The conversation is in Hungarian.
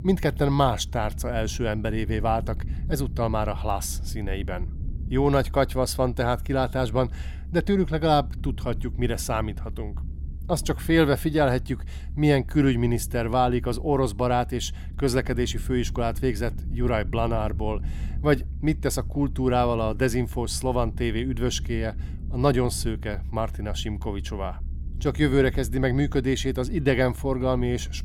mindketten más tárca első emberévé váltak, ezúttal már a Hlas színeiben. Jó nagy katyvas van tehát kilátásban, de tőlük legalább tudhatjuk, mire számíthatunk. Azt csak félve figyelhetjük, milyen külügyminiszter válik az orosz barát és közlekedési főiskolát végzett Juraj Blanárból, vagy mit tesz a kultúrával a Dezinfo Slovan TV üdvöskéje, a nagyon szőke Martina Simkovicsová. Csak jövőre kezdi meg működését az idegenforgalmi és